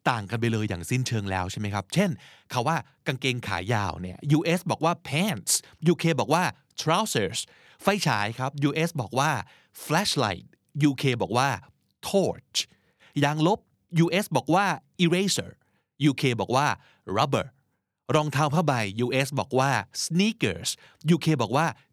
ต่างกันไปเลยอย่างสิ้นเชิงแล้วใช่ไหมครับเช่นเขาว่ากางเกงขายาวเนี่ย US บอกว่า pants UK บอกว่า trousers ไฟฉายครับ US บอกว่า flashlight UK บอกว่า torch ยางลบ US บอกว่า eraser UK บอกว่า rubber รองเท้าผ้าใบ US บอกว่า sneakers UK บอกว่า